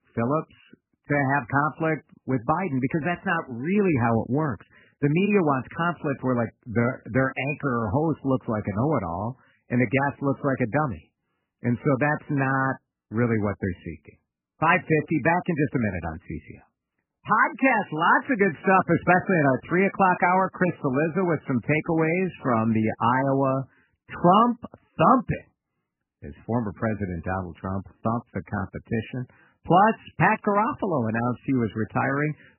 Phillips to have conflict with Biden? Because that's not really how it works. The media wants conflict where, like, their, their anchor or host looks like a know it all and the guest looks like a dummy. And so that's not really what they're seeking. 550, back in just a minute on CCO. Podcast, lots of good stuff, especially in our three o'clock hour. Chris Saliza with some takeaways from the Iowa Trump thumping as former President Donald Trump thumped the competition. Plus, Pat Garofalo announced he was retiring.